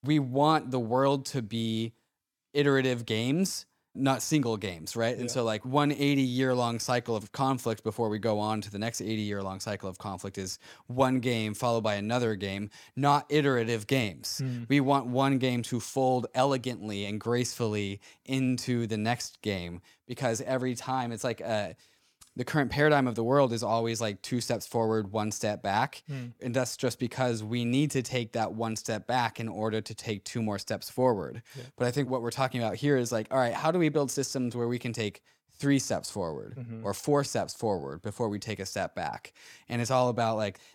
we want the world to be. Iterative games, not single games, right? Yeah. And so, like, one 80 year long cycle of conflict before we go on to the next 80 year long cycle of conflict is one game followed by another game, not iterative games. Mm. We want one game to fold elegantly and gracefully into the next game because every time it's like a the current paradigm of the world is always like two steps forward one step back mm. and that's just because we need to take that one step back in order to take two more steps forward yeah. but i think what we're talking about here is like all right how do we build systems where we can take three steps forward mm-hmm. or four steps forward before we take a step back and it's all about like